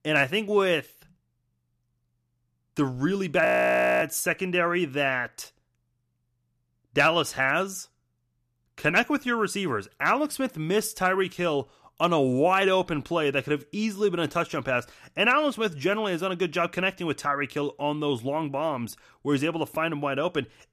And I think with. The really bad secondary that. Dallas has. Connect with your receivers. Alex Smith missed Tyreek Hill. On a wide open play. That could have easily been a touchdown pass. And Alex Smith generally has done a good job connecting with Tyreek Hill. On those long bombs. Where he's able to find him wide open.